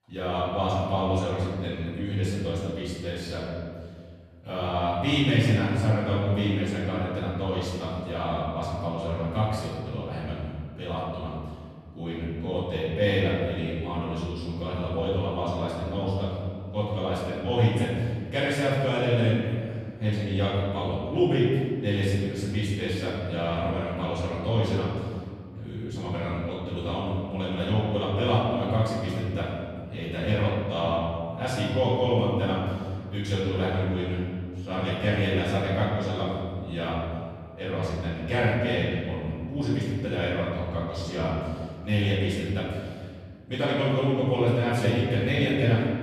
ja Vaasan palloseura sitten 11 pisteessä äh, viimeisenä, sarjataulukon viimeisenä 12 ja Vaasan palloseuralla kaksi ottelua vähemmän pelattuna kuin KTPllä, eli mahdollisuus on kahdella voitolla vaasalaisten nousta kotkalaisten ohitse. Kärissä jatkaa edelleen Helsingin jalkapalloklubi 40 pisteessä ja Rovaniemen palloseura toisena. Saman verran otteluita on molemmilla joukkueilla pelattuna. Kaksi pistettä heitä erottaa. SJK kolmantena, yksi ottelu vähemmän kuin sarja kärjellä ja sarja kakkosella. Ja eroa sitten kärkeen on kuusi pistettä ja eroa tuohon kakkosiaan neljä pistettä. Mitali kolmikon ulkopuolella sitten FC Inter neljäntenä,